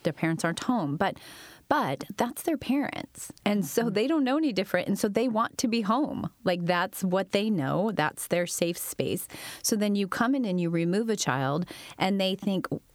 their parents aren't home, but but that's their parents and mm-hmm. so they don't know any different and so they want to be home like that's what they know that's their safe space so then you come in and you remove a child and they think